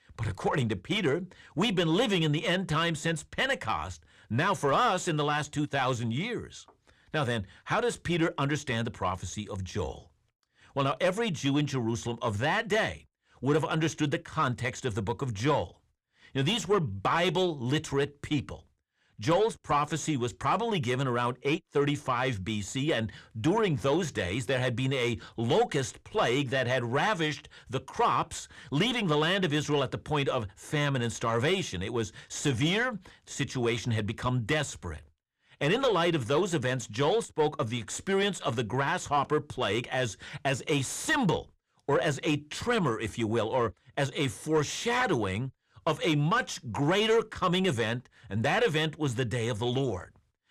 But according to Peter, we've been living in the end times since Pentecost. Now, for us in the last 2,000 years. Now, then, how does Peter understand the prophecy of Joel? Well, now, every Jew in Jerusalem of that day would have understood the context of the book of Joel. Now, these were Bible literate people. Joel's prophecy was probably given around eight thirty five BC, and during those days there had been a locust plague that had ravished the crops, leaving the land of Israel at the point of famine and starvation. It was severe, the situation had become desperate. And in the light of those events, Joel spoke of the experience of the grasshopper plague as as a symbol, or as a tremor, if you will, or as a foreshadowing. Of a much greater coming event, and that event was the day of the Lord.